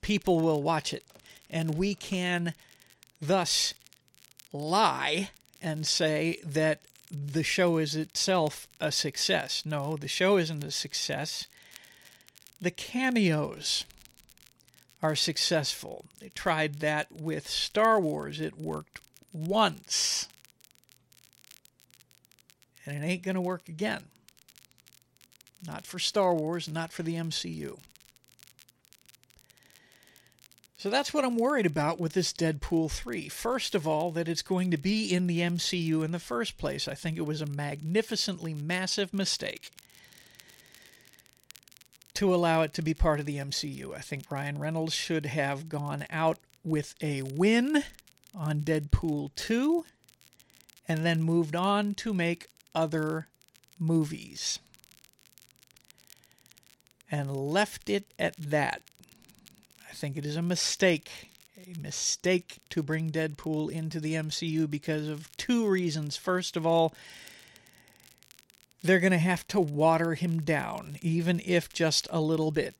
people will watch it. And we can thus lie and say that the show is itself a success. No, the show isn't a success. The cameos are successful. They tried that with Star Wars, it worked once. And it ain't going to work again. Not for Star Wars, not for the MCU. So that's what I'm worried about with this Deadpool 3. First of all, that it's going to be in the MCU in the first place. I think it was a magnificently massive mistake to allow it to be part of the MCU. I think Ryan Reynolds should have gone out with a win on Deadpool 2 and then moved on to make other movies. And left it at that. I think it is a mistake, a mistake to bring Deadpool into the MCU because of two reasons. First of all, they're going to have to water him down, even if just a little bit.